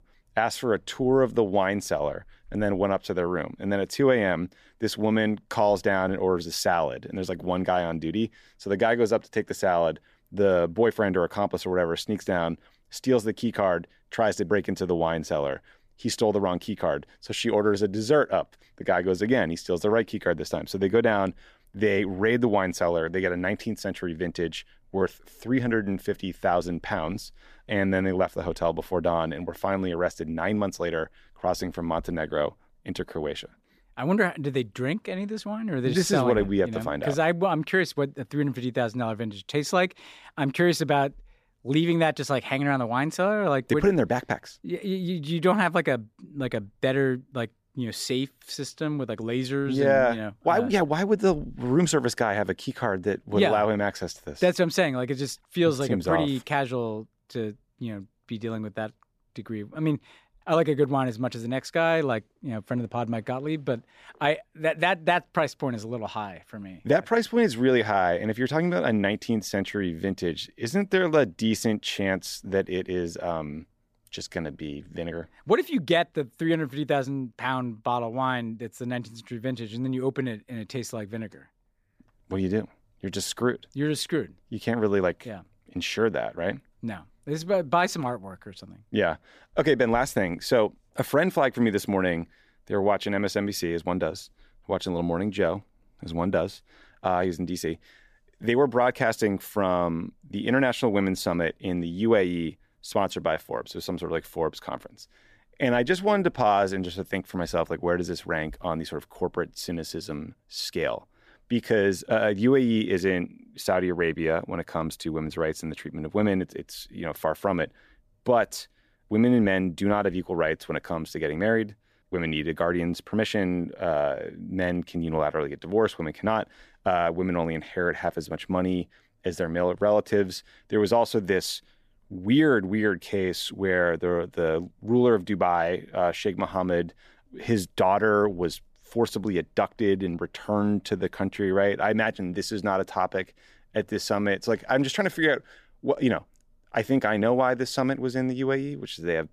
Asked for a tour of the wine cellar and then went up to their room. And then at 2 a.m., this woman calls down and orders a salad. And there's like one guy on duty. So the guy goes up to take the salad. The boyfriend or accomplice or whatever sneaks down, steals the key card, tries to break into the wine cellar. He stole the wrong key card. So she orders a dessert up. The guy goes again. He steals the right key card this time. So they go down. They raid the wine cellar. They get a 19th century vintage worth 350 thousand pounds, and then they left the hotel before dawn and were finally arrested nine months later, crossing from Montenegro into Croatia. I wonder, did they drink any of this wine, or they this? Just is what I, we have, it, you know? have to find out. Because I'm curious what the 350 thousand dollar vintage tastes like. I'm curious about leaving that just like hanging around the wine cellar. Like they what, put it in their backpacks. You, you, you don't have like a like a better like. You know, safe system with like lasers. Yeah. And, you know, why, uh, yeah. Why would the room service guy have a key card that would yeah, allow him access to this? That's what I'm saying. Like, it just feels it like a pretty off. casual to you know be dealing with that degree. I mean, I like a good wine as much as the next guy, like you know, friend of the pod, Mike Gottlieb. But I that that that price point is a little high for me. That I, price point is really high, and if you're talking about a 19th century vintage, isn't there a decent chance that it is? um just going to be vinegar. What if you get the 350,000-pound bottle of wine that's the 19th century vintage, and then you open it, and it tastes like vinegar? What do you do? You're just screwed. You're just screwed. You can't really, like, yeah. Ensure that, right? No. Just buy some artwork or something. Yeah. Okay, Ben, last thing. So a friend flagged for me this morning. They were watching MSNBC, as one does, watching a little Morning Joe, as one does. Uh, he's in D.C. They were broadcasting from the International Women's Summit in the UAE. Sponsored by Forbes. So, some sort of like Forbes conference. And I just wanted to pause and just to think for myself, like, where does this rank on the sort of corporate cynicism scale? Because uh, UAE isn't Saudi Arabia when it comes to women's rights and the treatment of women. It's, it's, you know, far from it. But women and men do not have equal rights when it comes to getting married. Women need a guardian's permission. Uh, men can unilaterally get divorced, women cannot. Uh, women only inherit half as much money as their male relatives. There was also this. Weird, weird case where the the ruler of Dubai, uh, Sheikh Mohammed, his daughter was forcibly abducted and returned to the country. Right? I imagine this is not a topic at this summit. It's like I'm just trying to figure out what you know. I think I know why this summit was in the UAE, which is they have